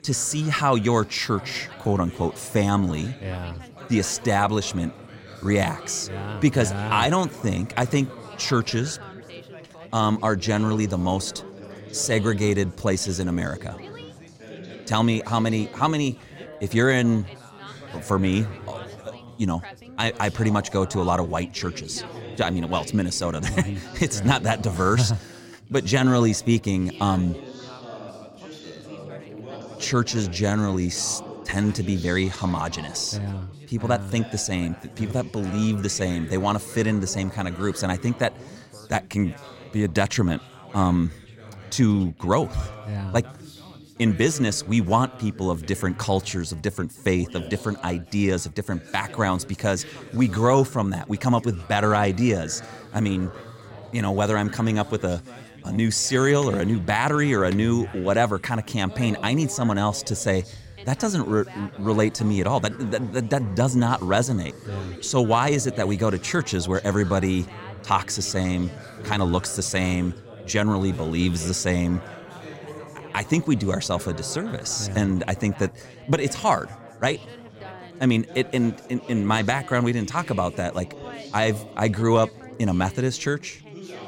to see how your church, quote unquote, family, yeah. the establishment reacts. Yeah. Because yeah. I don't think, I think churches um, are generally the most segregated places in America. Tell me how many, how many. If you're in, well, for me, you know, I, I pretty much go to a lot of white churches. I mean, well, it's Minnesota; mm-hmm. it's yeah. not that diverse. but generally speaking, um, churches generally tend to be very homogenous. Yeah, people yeah. that think the same, th- yeah. people that believe the same, they want to fit in the same kind of groups, and I think that that can be a detriment um, to growth. Yeah, like. In business, we want people of different cultures, of different faith, of different ideas, of different backgrounds, because we grow from that. We come up with better ideas. I mean, you know, whether I'm coming up with a, a new cereal or a new battery or a new whatever kind of campaign, I need someone else to say, that doesn't re- relate to me at all. That, that, that, that does not resonate. Yeah. So, why is it that we go to churches where everybody talks the same, kind of looks the same, generally believes the same? i think we do ourselves a disservice yeah. and i think that but it's hard right i mean it in, in in my background we didn't talk about that like i've i grew up in a methodist church